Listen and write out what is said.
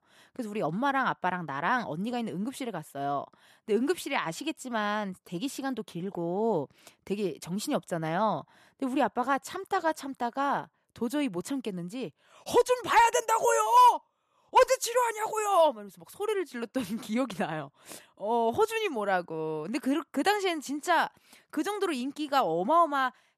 그래서 우리 엄마랑 아빠랑 나랑 언니가 있는 응급실에 갔어요. 근데 응급실에 아시겠지만 대기 시간도 길고 되게 정신이 없잖아요. 근데 우리 아빠가 참다가 참다가 도저히 못 참겠는지 허준 어 봐야 된다고요. 어제 치료하냐고요? 막이러서막 소리를 질렀던 기억이 나요. 어, 허준이 뭐라고. 근데 그, 그당시는 진짜 그 정도로 인기가 어마어마